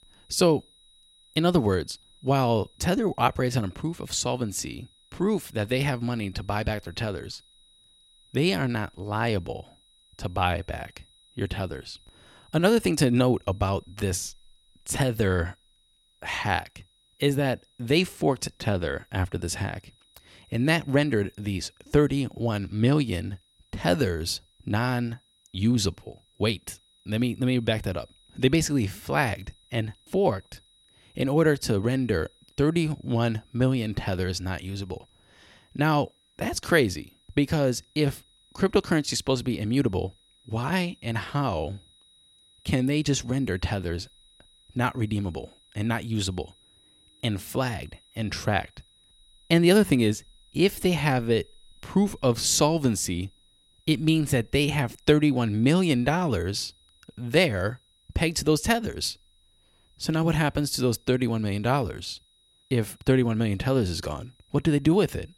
So, in other words, while tether operates on a proof of solvency proof that they have money to buy back their tethers, they are not liable to buy back your tethers. Another thing to note about this tether hack is that they forked tether after this hack, and that rendered these 31 million tethers non-usable Wait let me let me back that up. They basically flagged and forked. In order to render 31 million tethers not usable. Now, that's crazy because if cryptocurrency is supposed to be immutable, why and how can they just render tethers not redeemable and not usable and flagged and tracked? And the other thing is, if they have it proof of solvency, it means that they have $31 million there pegged to those tethers. So now, what happens to those thirty-one million dollars? If thirty-one million tethers is gone, what do they do with it?